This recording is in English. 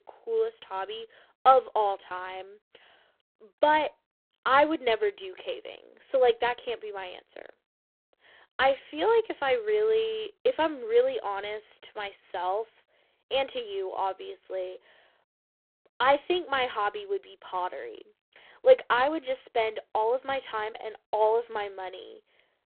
coolest hobby of all time. But I would never do caving. So like that can't be my answer. I feel like if I really if I'm really honest to myself and to you obviously I think my hobby would be pottery. Like I would just spend all of my time and all of my money